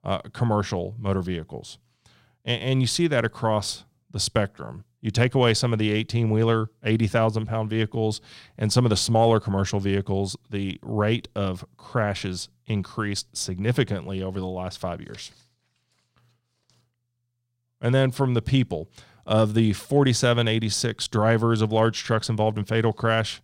commercial motor vehicles. And, and you see that across the spectrum. You take away some of the 18 wheeler, 80,000 pound vehicles, and some of the smaller commercial vehicles, the rate of crashes increased significantly over the last five years. And then from the people of the 4786 drivers of large trucks involved in fatal crash.